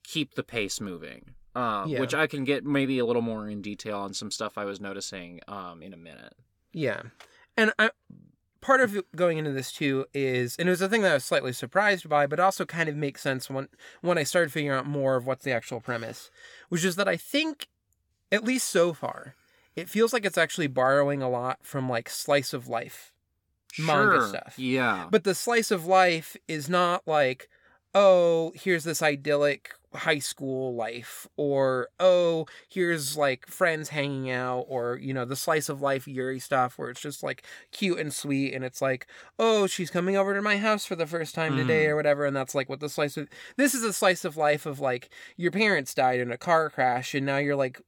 keep the pace moving. Uh, yeah. Which I can get maybe a little more in detail on some stuff I was noticing um, in a minute. Yeah, and I, part of going into this too is, and it was a thing that I was slightly surprised by, but also kind of makes sense when when I started figuring out more of what's the actual premise, which is that I think at least so far it feels like it's actually borrowing a lot from like slice of life sure. manga stuff. Yeah, but the slice of life is not like oh here's this idyllic. High school life, or oh, here's like friends hanging out, or you know, the slice of life Yuri stuff where it's just like cute and sweet, and it's like, oh, she's coming over to my house for the first time mm-hmm. today, or whatever. And that's like what the slice of this is a slice of life of like your parents died in a car crash, and now you're like